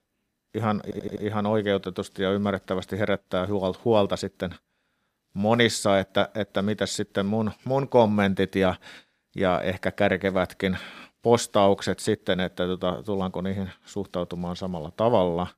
ihan, ihan oikeutetusti ja ymmärrettävästi herättää huolta sitten monissa, että, että mitäs sitten mun, mun kommentit ja, ja ehkä kärkevätkin. Postaukset sitten, että tullaanko niihin suhtautumaan samalla tavalla.